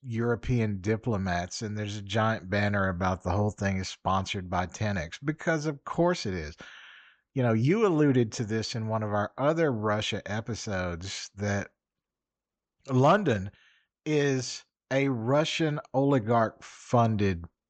european diplomats and there's a giant banner about the whole thing is sponsored by tenex because of course it is you know you alluded to this in one of our other russia episodes that london is a russian oligarch funded